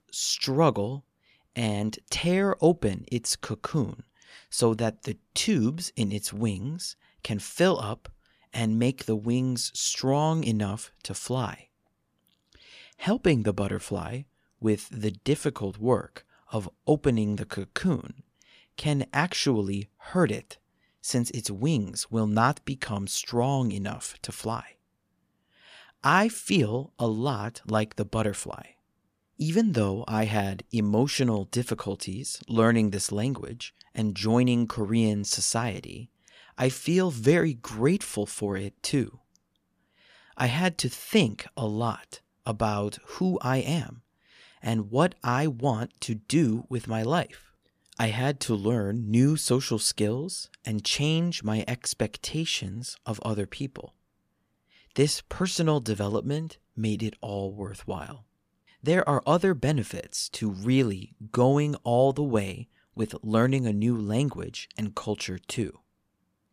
struggle and tear open its cocoon so that the tubes in its wings can fill up and make the wings strong enough to fly. Helping the butterfly with the difficult work of opening the cocoon can actually hurt it, since its wings will not become strong enough to fly. I feel a lot like the butterfly. Even though I had emotional difficulties learning this language and joining Korean society, I feel very grateful for it too. I had to think a lot about who I am and what I want to do with my life. I had to learn new social skills and change my expectations of other people. This personal development made it all worthwhile. There are other benefits to really going all the way with learning a new language and culture too.